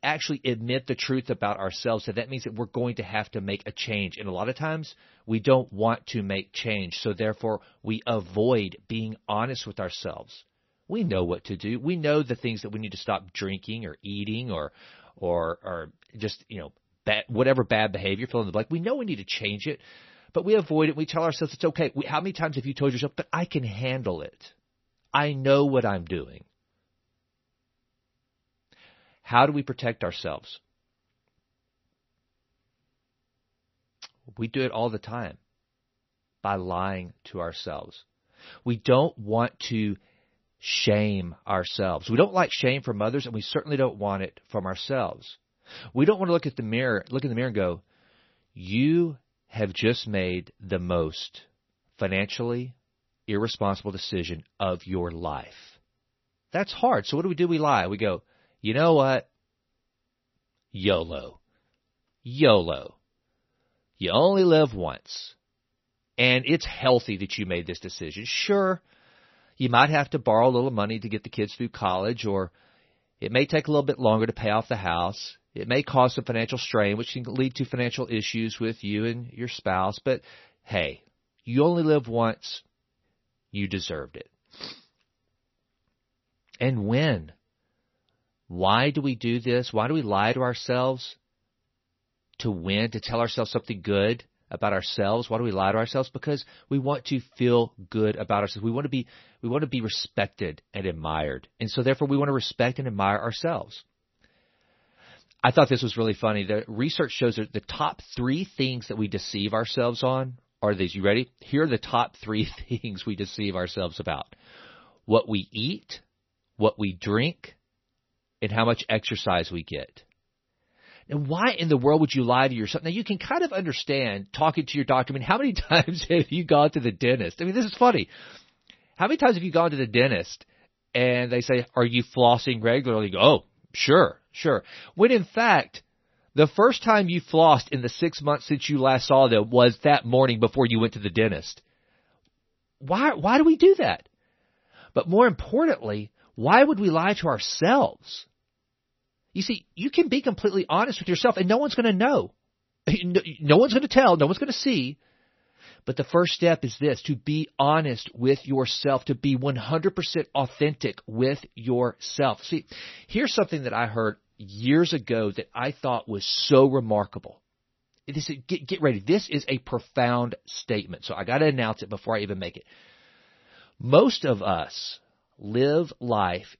actually admit the truth about ourselves, then that means that we're going to have to make a change. And a lot of times, we don't want to make change, so therefore, we avoid being honest with ourselves. We know what to do. We know the things that we need to stop drinking or eating or, or, or just you know, bad, whatever bad behavior. Fill in the blank. We know we need to change it, but we avoid it. We tell ourselves it's okay. We, how many times have you told yourself, "But I can handle it. I know what I'm doing." How do we protect ourselves? We do it all the time by lying to ourselves. We don't want to shame ourselves. We don't like shame from others and we certainly don't want it from ourselves. We don't want to look at the mirror, look in the mirror and go, "You have just made the most financially irresponsible decision of your life." That's hard. So what do we do? We lie. We go, you know what? YOLO. YOLO. You only live once. And it's healthy that you made this decision. Sure, you might have to borrow a little money to get the kids through college, or it may take a little bit longer to pay off the house. It may cause some financial strain, which can lead to financial issues with you and your spouse. But hey, you only live once. You deserved it. And when? Why do we do this? Why do we lie to ourselves to win to tell ourselves something good about ourselves? Why do we lie to ourselves? Because we want to feel good about ourselves. We want to be we want to be respected and admired. And so therefore we want to respect and admire ourselves. I thought this was really funny. The research shows that the top 3 things that we deceive ourselves on are these. You ready? Here are the top 3 things we deceive ourselves about. What we eat, what we drink, and how much exercise we get, and why in the world would you lie to yourself? Now you can kind of understand talking to your doctor. I mean, how many times have you gone to the dentist? I mean, this is funny. How many times have you gone to the dentist, and they say, "Are you flossing regularly?" Go, oh, sure, sure. When in fact, the first time you flossed in the six months since you last saw them was that morning before you went to the dentist. Why? Why do we do that? But more importantly, why would we lie to ourselves? You see, you can be completely honest with yourself and no one's going to know. No, no one's going to tell, no one's going to see. But the first step is this, to be honest with yourself, to be 100% authentic with yourself. See, here's something that I heard years ago that I thought was so remarkable. This is, get get ready. This is a profound statement. So I got to announce it before I even make it. Most of us live life